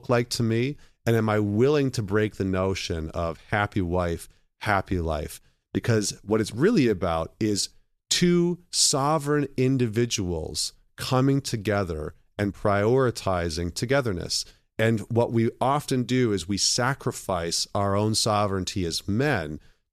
like to me? and am I willing to break the notion of happy wife, happy life? Because what it's really about is two sovereign individuals, Coming together and prioritizing togetherness. And what we often do is we sacrifice our own sovereignty as men